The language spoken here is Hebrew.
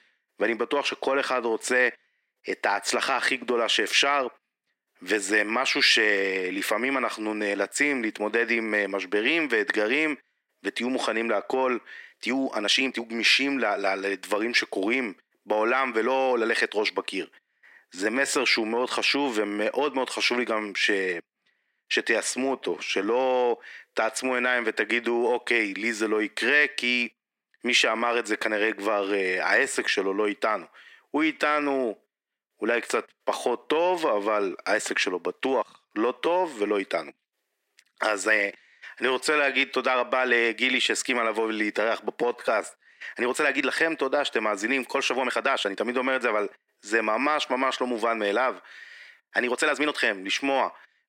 ואני בטוח שכל אחד רוצה. את ההצלחה הכי גדולה שאפשר וזה משהו שלפעמים אנחנו נאלצים להתמודד עם משברים ואתגרים ותהיו מוכנים לכל, תהיו אנשים, תהיו גמישים לדברים שקורים בעולם ולא ללכת ראש בקיר. זה מסר שהוא מאוד חשוב ומאוד מאוד חשוב לי גם ש... שתיישמו אותו, שלא תעצמו עיניים ותגידו אוקיי לי זה לא יקרה כי מי שאמר את זה כנראה כבר העסק שלו לא איתנו, הוא איתנו... אולי קצת פחות טוב, אבל העסק שלו בטוח לא טוב ולא איתנו. אז אני רוצה להגיד תודה רבה לגילי שהסכימה לבוא ולהתארח בפודקאסט. אני רוצה להגיד לכם תודה שאתם מאזינים כל שבוע מחדש, אני תמיד אומר את זה, אבל זה ממש ממש לא מובן מאליו. אני רוצה להזמין אתכם לשמוע